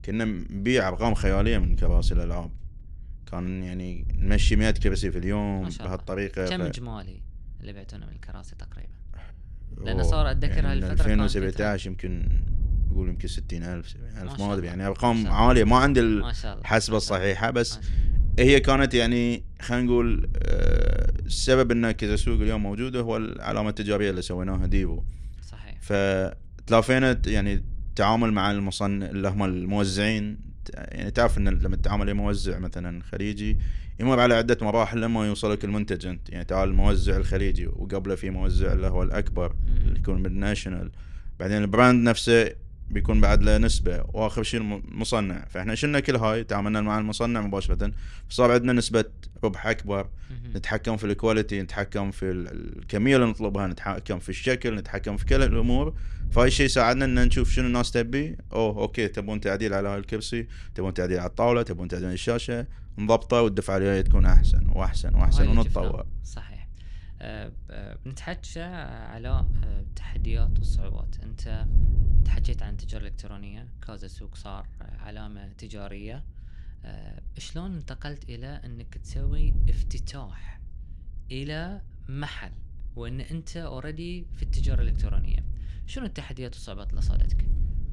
كنا نبيع ارقام خياليه من كراسي الالعاب كان يعني نمشي 100 كرسي في اليوم بهالطريقه كم اجمالي اللي بعتونا من الكراسي تقريبا؟ أوه. لان صار اتذكر هالفتره يعني 2017 يمكن نقول يمكن 60000 70000 ما ادري يعني ارقام عاليه ما, عالي. ما عندي الحسبه الصحيحه بس ما شاء الله. هي كانت يعني خلينا نقول أه السبب ان كذا سوق اليوم موجوده هو العلامه التجاريه اللي سويناها ديفو صحيح فتلافينا يعني تعامل مع المصن اللي هم الموزعين يعني تعرف ان لما تتعامل مع موزع مثلا خليجي يمر على عده مراحل لما يوصلك المنتج انت يعني تعال الموزع الخليجي وقبله في موزع اللي هو الاكبر اللي يكون من بعدين البراند نفسه بيكون بعد له نسبه واخر شيء المصنع فاحنا شلنا كل هاي تعاملنا مع المصنع مباشره فصار عندنا نسبه ربح اكبر م-م. نتحكم في الكواليتي نتحكم في الـ الكميه اللي نطلبها نتحكم في الشكل نتحكم في كل الامور فهاي الشيء ساعدنا ان نشوف شنو الناس تبي اوه اوكي تبون تعديل على الكرسي تبون تعديل على الطاوله تبون تعديل على الشاشه نضبطه والدفعه الجايه تكون احسن واحسن واحسن ونتطور صحيح أه, أه, بنتحكى على التحديات والصعوبات انت تحكيت عن التجاره الالكترونيه كازا سوق صار علامه تجاريه شلون انتقلت الى انك تسوي افتتاح الى محل وان انت اوريدي في التجاره الالكترونيه شنو التحديات الصعبه اللي صادتك؟